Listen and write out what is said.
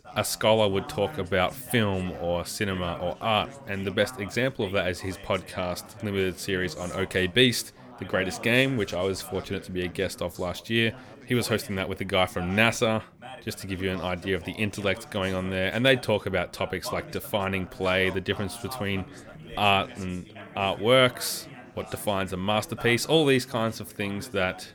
a scholar would talk about film or cinema or art and the best example of that is his podcast limited series on ok beast the greatest game which i was fortunate to be a guest of last year he was hosting that with a guy from nasa just to give you an idea of the intellect going on there. And they talk about topics like defining play, the difference between art and artworks, what defines a masterpiece, all these kinds of things that